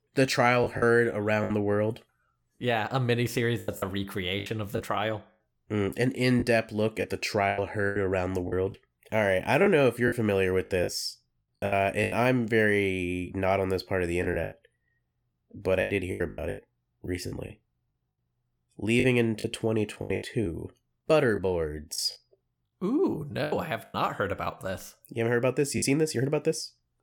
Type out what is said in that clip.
the trial heard around the world. Yeah, a mini series that's a recreation of the trial, mm, an in-depth look at the trial heard around the world. All right, I don't know if you're familiar with this. Uh and I'm very not on this part of the internet, but I did hear about it. Recently. Leaving into 2022. butter boards. Ooh, no, I have not heard about this. You haven't heard about this? You seen this? You heard about this?